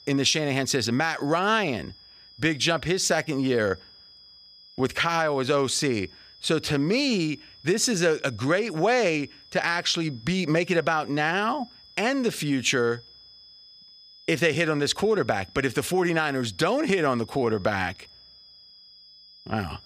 in the Shanahan system. Matt Ryan big jump his second year. With Kyle as OC, so to me, this is a, a great way to actually be make it about now and the future. If they hit on this quarterback, but if the 49ers don't hit on the quarterback,